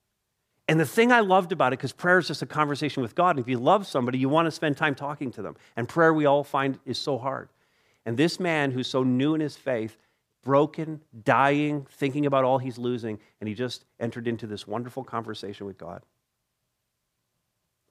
And the thing I loved about it, because prayer is just a conversation with God. And if you love somebody, you want to spend time talking to them. And prayer, we all find, is so hard. And this man who's so new in his faith, broken, dying, thinking about all he's losing, and he just entered into this wonderful conversation with God,